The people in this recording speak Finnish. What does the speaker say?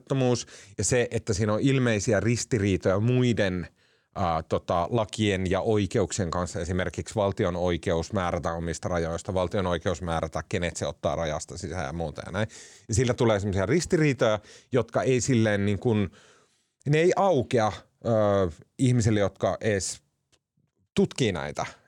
ja se, että siinä on ilmeisiä ristiriitoja muiden ää, tota, lakien ja oikeuksien kanssa, esimerkiksi valtion oikeus määrätä omista rajoista, valtion oikeus määrätä, kenet se ottaa rajasta sisään ja muuta ja näin. Ja sillä tulee sellaisia ristiriitoja, jotka ei silleen niin kuin, ne ei aukea ö, ihmisille, jotka edes tutkii näitä.